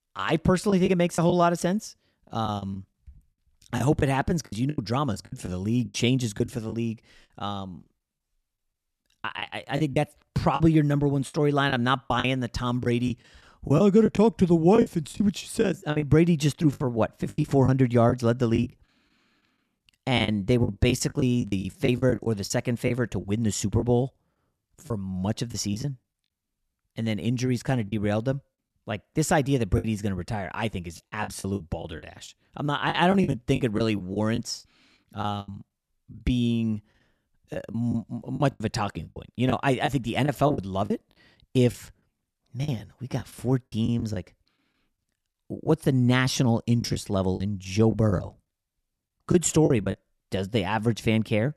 I personally think it makes a whole lot of sense. Um, I hope it happens because you know, drama is good for the league. Change is good for the league. Um, I, I I think that's probably your number one storyline. I'm not buying the Tom Brady. Well, I gotta talk to the wife and see what she says. I mean, Brady just threw for what 5,400 yards, led the league. And they were basically the favorite or the second favorite to win the Super Bowl for much of the season. And then injuries kind of derailed them. Like, this idea that Brady's going to retire, I think, is absolute balderdash. I'm not, I, I don't even think it really warrants um, being uh, m- much of a talking point. You know, I, I think the NFL would love it if, man, we got four teams. Like, what's the national interest level in Joe Burrow? good story but does the average fan care